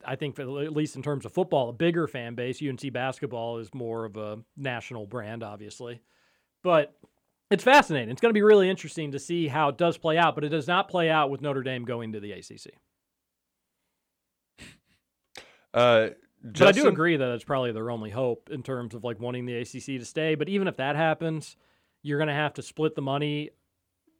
I think for, at least in terms of football, a bigger fan base. UNC basketball is more of a national brand, obviously. But it's fascinating. It's going to be really interesting to see how it does play out. But it does not play out with Notre Dame going to the ACC. Uh, Justin- but I do agree that it's probably their only hope in terms of like wanting the ACC to stay. But even if that happens. You're going to have to split the money